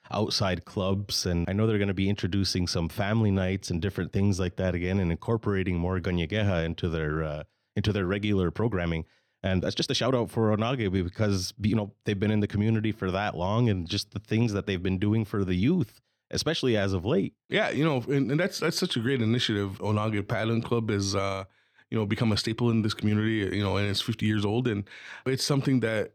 outside clubs. And I know they're going to be introducing some family nights and different things like that again and incorporating more Ganyageha into, uh, into their regular programming. And that's just a shout out for Onage because, you know, they've been in the community for that long and just the things that they've been doing for the youth, especially as of late. Yeah. You know, and, and that's, that's such a great initiative. Onage Paddling Club is, uh, you know become a staple in this community you know and it's 50 years old and it's something that